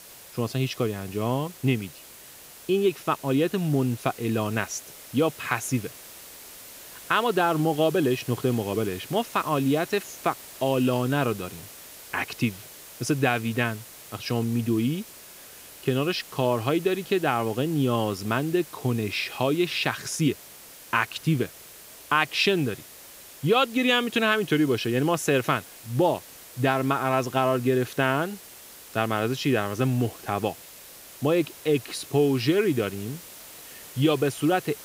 شما اصلا هیچ کاری انجام نمیدی این یک فعالیت منفعلانه است یا پسیوه اما در مقابلش نقطه مقابلش ما فعالیت فعالانه رو داریم اکتیو مثل دویدن وقتی شما میدوی کنارش کارهایی داری که در واقع نیازمند کنشهای شخصی اکتیو اکشن داری یادگیری هم میتونه همینطوری باشه یعنی ما صرفا با در معرض قرار گرفتن در معرض چی در معرض محتوا ما یک اکسپوژری داریم یا به صورت